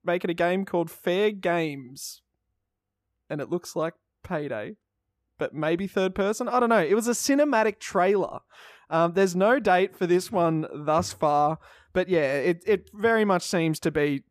making a game called Fair Games. And it looks like payday, but maybe third person. I don't know. It was a cinematic trailer. Um, there's no date for this one thus far, but yeah, it, it very much seems to be